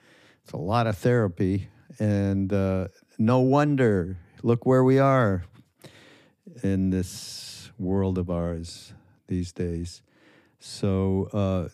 it's a lot of therapy, and uh, no wonder. Look where we are in this world of ours these days. so uh,